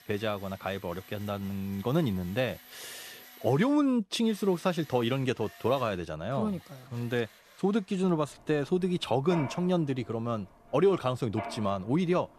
배제하거나 가입을 어렵게 한다는 거는 있는데, 어려운 층일수록 사실 더 이런 게더 돌아가야 되잖아요. 그러니까요. 그런데 소득 기준으로 봤을 때 소득이 적은 청년들이 그러면 어려울 가능성이 높지만, 오히려,